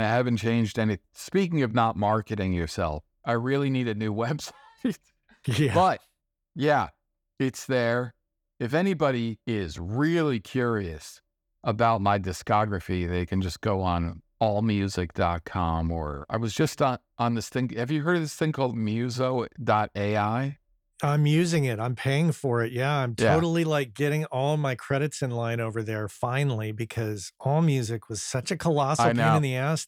i haven't changed any speaking of not marketing yourself i really need a new website yeah. but yeah it's there if anybody is really curious about my discography they can just go on allmusic.com or i was just on, on this thing have you heard of this thing called muso.ai I'm using it. I'm paying for it. Yeah. I'm totally yeah. like getting all my credits in line over there finally, because all music was such a colossal I pain in the ass